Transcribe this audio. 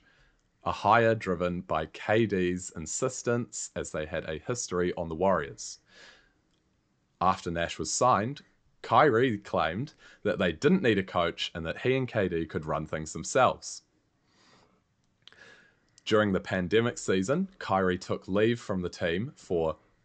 a hire driven by KD's insistence as they had a history on the Warriors. After Nash was signed, Kyrie claimed that they didn't need a coach and that he and KD could run things themselves. During the pandemic season, Kyrie took leave from the team for